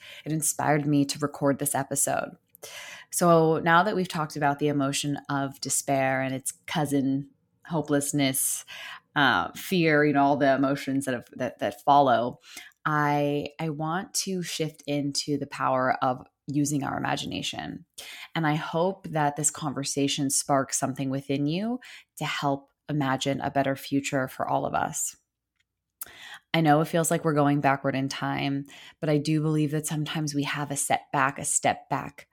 it inspired me to record this episode so now that we've talked about the emotion of despair and its cousin hopelessness uh, fear and you know, all the emotions that, have, that, that follow I, I want to shift into the power of using our imagination and i hope that this conversation sparks something within you to help imagine a better future for all of us I know it feels like we're going backward in time, but I do believe that sometimes we have a setback, a step back,